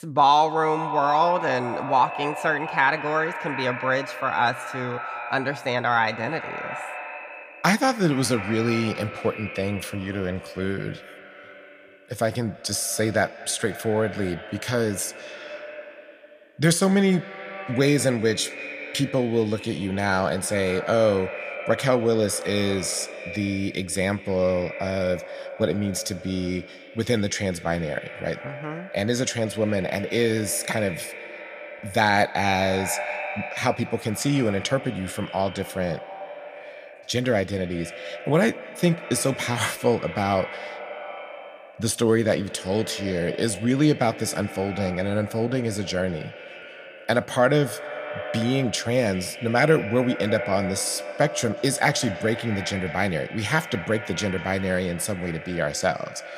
ballroom world and walking certain categories can be a bridge for us to understand our identities i thought that it was a really important thing for you to include if i can just say that straightforwardly because there's so many ways in which people will look at you now and say oh Raquel Willis is the example of what it means to be within the trans binary, right? Mm-hmm. And is a trans woman and is kind of that as how people can see you and interpret you from all different gender identities. And what I think is so powerful about the story that you've told here is really about this unfolding, and an unfolding is a journey. And a part of being trans, no matter where we end up on the spectrum, is actually breaking the gender binary. We have to break the gender binary in some way to be ourselves.